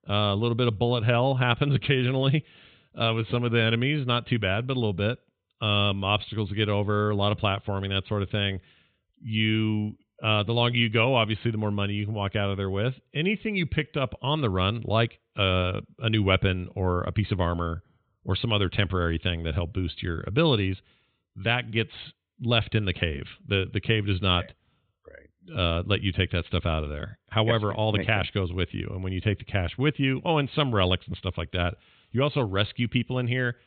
a little bit of bullet hell happens occasionally uh with some of the enemies not too bad but a little bit um obstacles to get over a lot of platforming that sort of thing you uh the longer you go obviously the more money you can walk out of there with anything you picked up on the run like uh a new weapon or a piece of armor or some other temporary thing that help boost your abilities, that gets left in the cave. the The cave does not right. Right. Uh, let you take that stuff out of there. However, all the cash sense. goes with you, and when you take the cash with you, oh, and some relics and stuff like that. You also rescue people in here